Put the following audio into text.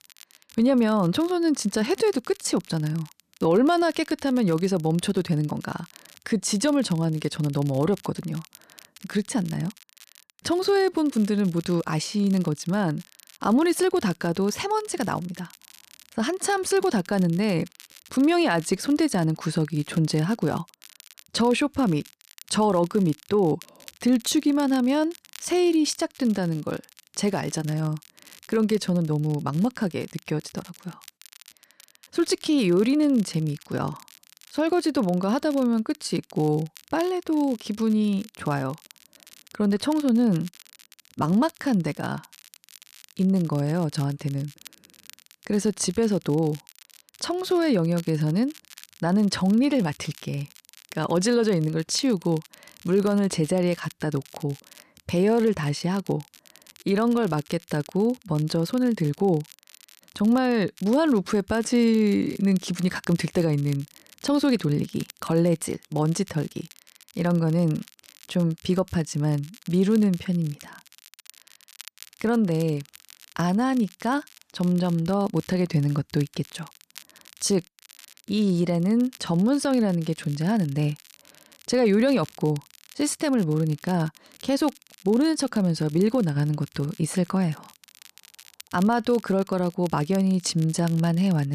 왜냐하면 청소는 진짜 해도 해도 끝이 없잖아요. 얼마나 깨끗하면 여기서 멈춰도 되는 건가 그 지점을 정하는 게 저는 너무 어렵거든요. 그렇지 않나요? 청소해본 분들은 모두 아시는 거지만 아무리 쓸고 닦아도 새 먼지가 나옵니다. 한참 쓸고 닦았는데 분명히 아직 손대지 않은 구석이 존재하고요. 저 쇼파 밑, 저 러그 밑도 들추기만 하면 세일이 시작된다는 걸 제가 알잖아요. 그런 게 저는 너무 막막하게 느껴지더라고요. 솔직히 요리는 재미있고요. 설거지도 뭔가 하다 보면 끝이 있고, 빨래도 기분이 좋아요. 그런데 청소는 막막한 데가 있는 거예요, 저한테는. 그래서 집에서도 청소의 영역에서는 나는 정리를 맡을게. 그러니까 어질러져 있는 걸 치우고 물건을 제자리에 갖다 놓고 배열을 다시 하고 이런 걸 맡겠다고 먼저 손을 들고 정말 무한 루프에 빠지는 기분이 가끔 들 때가 있는 청소기 돌리기, 걸레질, 먼지 털기. 이런 거는 좀 비겁하지만 미루는 편입니다. 그런데 안 하니까 점점 더 못하게 되는 것도 있겠죠. 즉, 이 일에는 전문성이라는 게 존재하는데, 제가 요령이 없고 시스템을 모르니까 계속 모르는 척 하면서 밀고 나가는 것도 있을 거예요. 아마도 그럴 거라고 막연히 짐작만